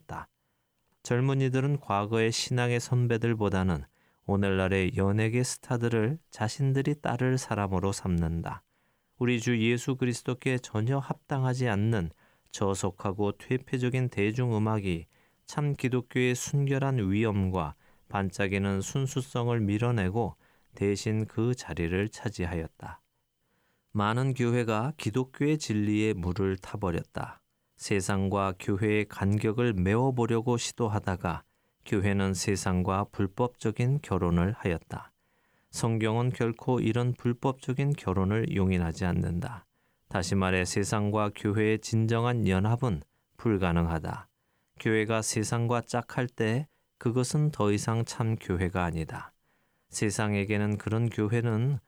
젊은이들은 과거의 신앙의 선배들보다는 오늘날의 연예계 스타들을 자신들이 따를 사람으로 삼는다. 우리 주 예수 그리스도께 전혀 합당하지 않는 저속하고 퇴폐적인 대중 음악이 참 기독교의 순결한 위엄과 반짝이는 순수성을 밀어내고 대신 그 자리를 차지하였다. 많은 교회가 기독교의 진리에 물을 타버렸다. 세상과 교회의 간격을 메워보려고 시도하다가 교회는 세상과 불법적인 결혼을 하였다. 성경은 결코 이런 불법적인 결혼을 용인하지 않는다. 다시 말해 세상과 교회의 진정한 연합은 불가능하다. 교회가 세상과 짝할 때 그것은 더 이상 참 교회가 아니다. 세상에게는 그런 교회는